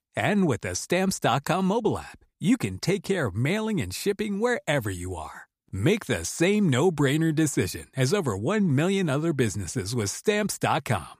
And with the Stamps.com mobile app, you can take care of mailing and shipping wherever you are. Make the same no brainer decision as over 1 million other businesses with Stamps.com.